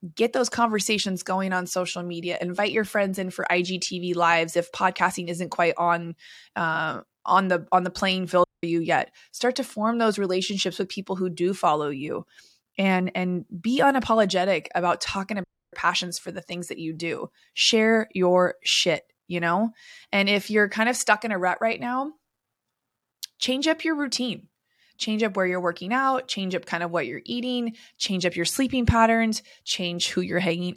get those conversations going on social media. Invite your friends in for IGTV lives if podcasting isn't quite on. Uh, on the on the playing field for you yet start to form those relationships with people who do follow you and and be unapologetic about talking about your passions for the things that you do share your shit you know and if you're kind of stuck in a rut right now change up your routine change up where you're working out change up kind of what you're eating change up your sleeping patterns change who you're hanging